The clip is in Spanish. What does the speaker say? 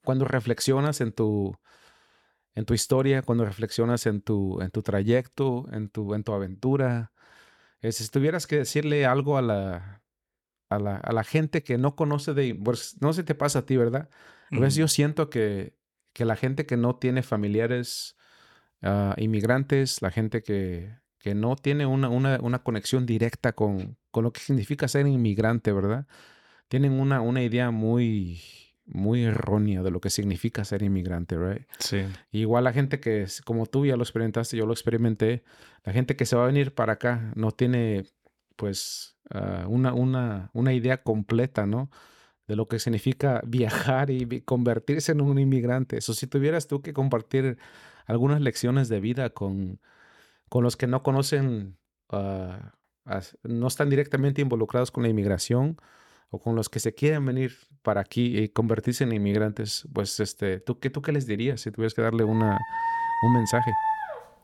cuando reflexionas en tu en tu historia, cuando reflexionas en tu en tu trayecto, en tu, en tu aventura, es, si tuvieras que decirle algo a la a la, a la gente que no conoce de, pues, no se te pasa a ti ¿verdad? Mm-hmm. A veces yo siento que que la gente que no tiene familiares uh, inmigrantes, la gente que, que no tiene una, una, una conexión directa con, con lo que significa ser inmigrante, ¿verdad? Tienen una, una idea muy, muy errónea de lo que significa ser inmigrante, right? Sí. Igual la gente que, como tú ya lo experimentaste, yo lo experimenté, la gente que se va a venir para acá no tiene pues, uh, una, una, una idea completa, ¿no? de lo que significa viajar y convertirse en un inmigrante. Eso si tuvieras tú que compartir algunas lecciones de vida con, con los que no conocen, uh, as, no están directamente involucrados con la inmigración o con los que se quieren venir para aquí y convertirse en inmigrantes, pues este, tú qué, tú, qué les dirías si tuvieras que darle una un mensaje?